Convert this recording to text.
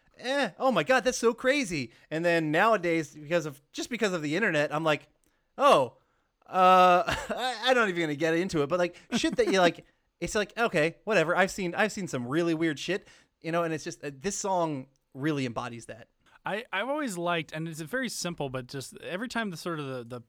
eh, oh my god that's so crazy and then nowadays because of just because of the internet I'm like oh uh I, I don't even gonna get into it but like shit that you like it's like okay whatever I've seen I've seen some really weird shit you know and it's just uh, this song really embodies that I, I've always liked, and it's a very simple, but just every time the sort of the, the